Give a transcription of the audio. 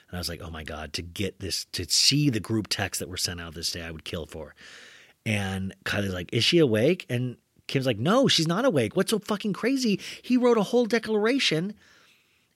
And I was like, oh my God, to get this, to see the group text that were sent out this day, I would kill for. And Kylie's like, is she awake? And Kim's like, no, she's not awake. What's so fucking crazy? He wrote a whole declaration.